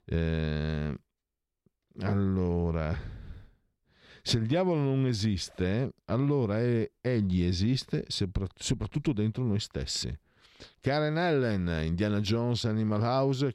Eh, allora, se il diavolo non esiste, allora egli esiste soprattutto dentro noi stessi. Karen Allen, Indiana Jones, Animal House,